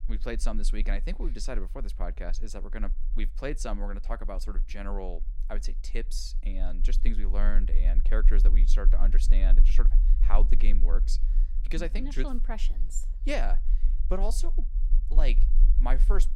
we played some this week, and I think what we've decided before this podcast is that we're gonna we've played some, we're gonna talk about sort of general I would say tips and just things we learned and characters that we start to understand and just sort of how the game works. Because the I think. Initial truth, impressions. Yeah. But also, like, my first